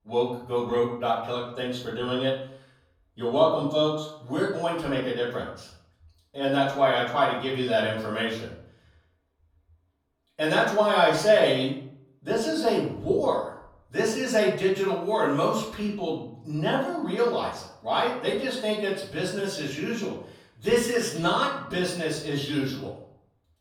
woke go broke dot click. Thanks for doing it. You're welcome, folks. We're going to make a difference. And that's why I try to give you that information. And that's why I say this is a war. This is a digital war. And most people never realize it, right? They just think it's business as usual. This is not business as usual.